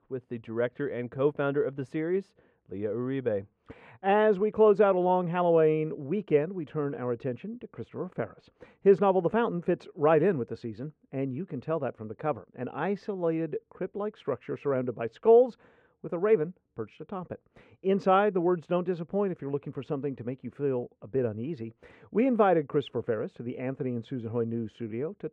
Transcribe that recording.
with the director and co founder of the series. The Uribe. As we close out a long Halloween weekend, we turn our attention to Christopher Ferris. His novel, The Fountain, fits right in with the season, and you can tell that from the cover an isolated crypt like structure surrounded by skulls. With a raven perched atop it. Inside, the words don't disappoint if you're looking for something to make you feel a bit uneasy. We invited Christopher Ferris to the Anthony and Susan Hoy News Studio to